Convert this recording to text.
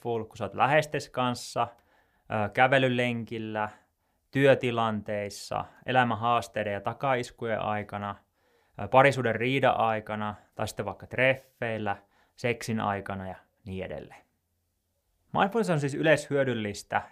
kun sä oot lähestes kanssa, kävelylenkillä, työtilanteissa, elämähaasteiden ja takaiskujen aikana, parisuuden riida aikana, tai sitten vaikka treffeillä, seksin aikana ja niin edelleen. Mindfulness on siis yleishyödyllistä